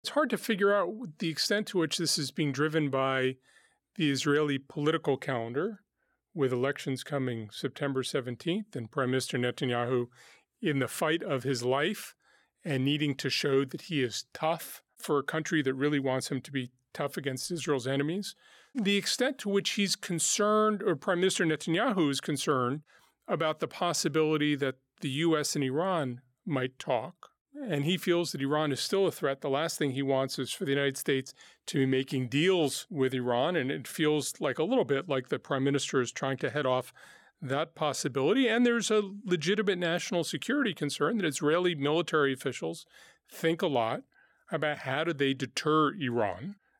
It's hard to figure out the extent to which this is being driven by the Israeli political calendar, with elections coming September seventeenth and Prime Minister Netanyahu. In the fight of his life and needing to show that he is tough for a country that really wants him to be tough against Israel's enemies. The extent to which he's concerned, or Prime Minister Netanyahu is concerned about the possibility that the US and Iran might talk, and he feels that Iran is still a threat. The last thing he wants is for the United States to be making deals with Iran, and it feels like a little bit like the Prime Minister is trying to head off that possibility and there's a legitimate national security concern that israeli military officials think a lot about how do they deter iran